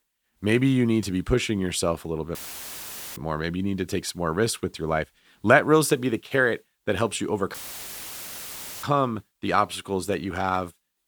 Maybe you need to be pushing yourself a little bit more. Maybe you need to take some more risk with your life. Let real estate be the carrot that helps you overcome the obstacles that you have